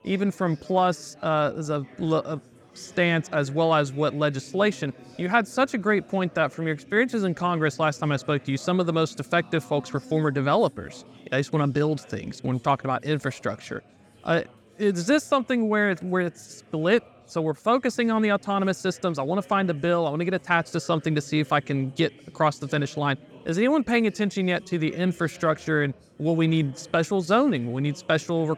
even from Plus, as uh, a, a Stance as well as what legislation you had such a great point that from your experiences in Congress last time I spoke to you some of the most effective folks were former developers. I yeah, just want to build things when we're talking about infrastructure. Uh, is this something where it's, where it's split? So we're focusing on the autonomous systems. I want to find a bill. I want to get attached to something to see if I can get across the finish line. Is anyone paying attention yet to the infrastructure and? well we need special zoning we need special